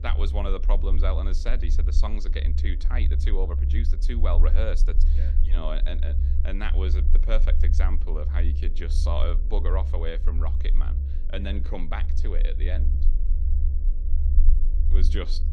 That was one of the problems. Elton has said he said the songs are getting too tight, they're too overproduced, they're too well rehearsed. That's, yeah. you know, and and, and that was a, the perfect example of how you could just sort of bugger off away from Rocket Man and then come back to it at the end was just